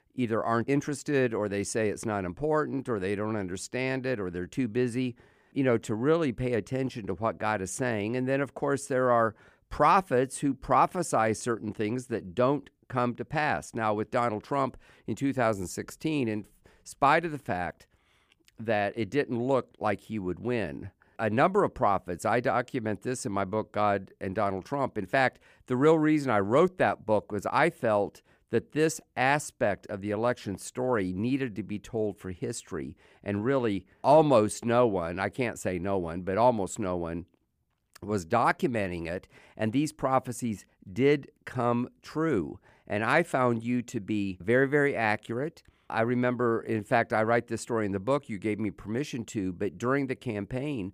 either aren't interested or they say it's not important or they don't understand it or they're too busy, you know, to really pay attention to what God is saying. And then of course there are prophets who prophesy certain things that don't come to pass. Now with Donald Trump in two thousand sixteen, in spite of the fact that it didn't look like he would win. A number of prophets, I document this in my book, God and Donald Trump. In fact, the real reason I wrote that book was I felt that this aspect of the election story needed to be told for history. And really, almost no one, I can't say no one, but almost no one was documenting it. And these prophecies did come true. And I found you to be very, very accurate. I remember, in fact, I write this story in the book. You gave me permission to, but during the campaign,